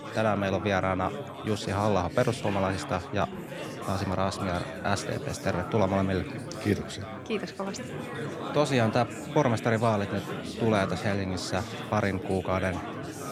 tänään meillä on vieraana Jussi Hallaho perussuomalaisista ja Nasima Rasmiar SDP. Tervetuloa molemmille. Kiitoksia. Kiitos kovasti. Tosiaan tämä vaalit nyt tulee tässä Helsingissä parin kuukauden